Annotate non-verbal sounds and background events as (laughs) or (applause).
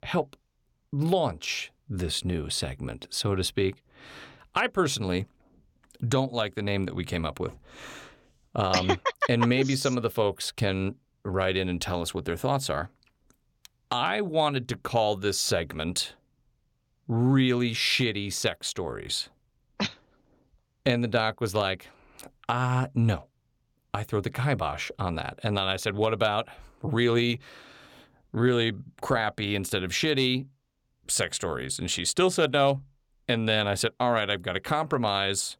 help launch this new segment, so to speak. I personally don't like the name that we came up with. Um, (laughs) and maybe some of the folks can write in and tell us what their thoughts are. I wanted to call this segment. Really shitty sex stories, (laughs) and the doc was like, "Ah, uh, no, I throw the kibosh on that." And then I said, "What about really, really crappy instead of shitty sex stories?" And she still said no. And then I said, "All right, I've got a compromise.